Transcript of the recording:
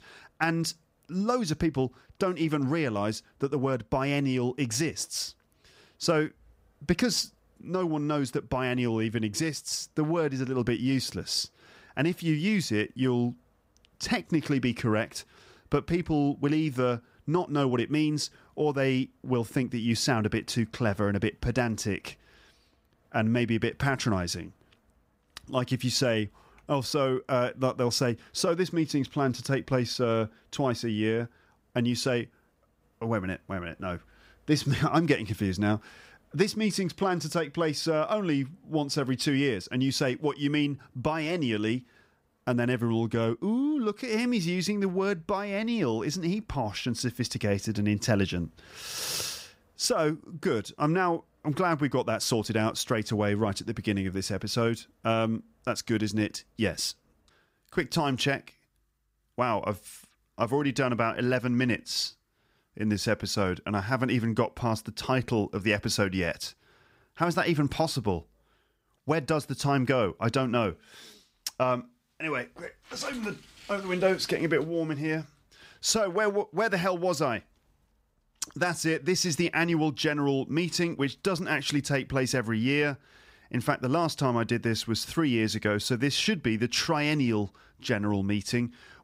and loads of people don't even realize that the word biennial exists. So, because no one knows that biennial even exists, the word is a little bit useless. And if you use it, you'll technically be correct, but people will either not know what it means or they will think that you sound a bit too clever and a bit pedantic and maybe a bit patronizing. Like if you say, oh, so that uh, they'll say, so this meeting's planned to take place uh, twice a year, and you say, oh, wait a minute, wait a minute, no, this I'm getting confused now. This meeting's planned to take place uh, only once every two years, and you say, what you mean biennially, and then everyone will go, ooh, look at him, he's using the word biennial, isn't he posh and sophisticated and intelligent? So good. I'm now. I'm glad we got that sorted out straight away right at the beginning of this episode. Um, that's good, isn't it? Yes. Quick time check. Wow, I've, I've already done about 11 minutes in this episode and I haven't even got past the title of the episode yet. How is that even possible? Where does the time go? I don't know. Um, anyway, let's open the, open the window. It's getting a bit warm in here. So, where, where the hell was I? That's it. This is the annual general meeting, which doesn't actually take place every year. In fact, the last time I did this was three years ago, so this should be the triennial general meeting,